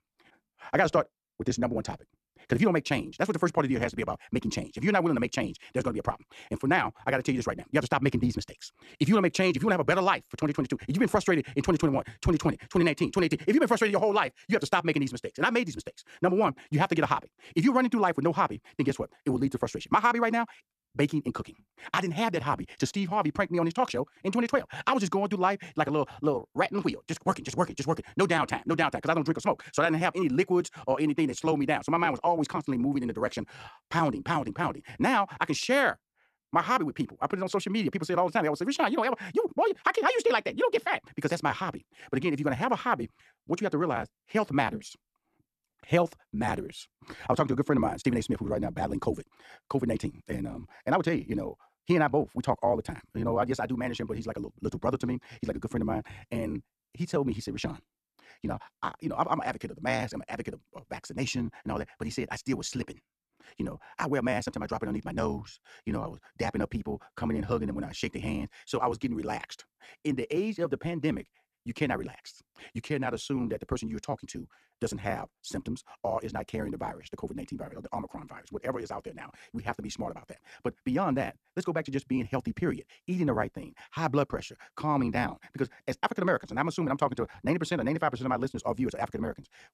I got to start with this number one topic, because if you don't make change, that's what the first part of the year has to be about—making change. If you're not willing to make change, there's going to be a problem. And for now, I got to tell you this right now: you have to stop making these mistakes. If you want to make change, if you want to have a better life for 2022, if you've been frustrated in 2021, 2020, 2019, 2018, if you've been frustrated your whole life, you have to stop making these mistakes. And I made these mistakes. Number one, you have to get a hobby if you're running through life with no hobby then guess what it will lead to frustration my hobby right now baking and cooking i didn't have that hobby until steve harvey pranked me on his talk show in 2012 i was just going through life like a little little rat in the wheel just working just working just working no downtime no downtime because i don't drink or smoke so i didn't have any liquids or anything that slowed me down so my mind was always constantly moving in the direction Pounding, pounding, pounding. Now I can share my hobby with people. I put it on social media. People say it all the time. They always say, Rishon, you do ever, you, boy, how can how you stay like that? You don't get fat because that's my hobby. But again, if you're going to have a hobby, what you have to realize health matters. Health matters. I was talking to a good friend of mine, Stephen A. Smith, who's right now battling COVID. COVID 19. And um, and I would tell you, you know, he and I both, we talk all the time. You know, I yes, I do manage him, but he's like a little, little brother to me. He's like a good friend of mine. And he told me, he said, Rashawn, you know, I you know, i I'm, I'm an advocate of the mask, I'm an advocate of, of vaccination and all that. But he said I still was slipping. You know, I wear a mask, sometimes I drop it underneath my nose. You know, I was dapping up people, coming in, hugging them when I shake their hands. So I was getting relaxed. In the age of the pandemic, you cannot relax. You cannot assume that the person you're talking to doesn't have symptoms or is not carrying the virus, the COVID 19 virus or the Omicron virus, whatever is out there now. We have to be smart about that. But beyond that, Let's go back to just being healthy, period. Eating the right thing, high blood pressure, calming down. Because as African Americans, and I'm assuming I'm talking to 90% or 95% of my listeners or viewers are African Americans,